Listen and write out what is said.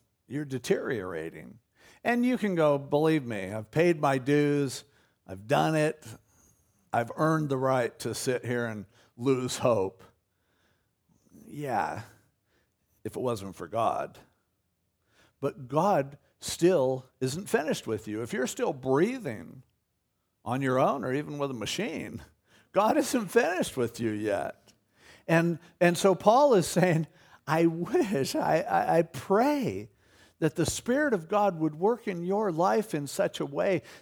you're deteriorating. And you can go, believe me, I've paid my dues, I've done it, I've earned the right to sit here and lose hope. Yeah, if it wasn't for God, but God still isn't finished with you. If you're still breathing on your own or even with a machine, God isn't finished with you yet. And and so Paul is saying, I wish, I, I pray that the Spirit of God would work in your life in such a way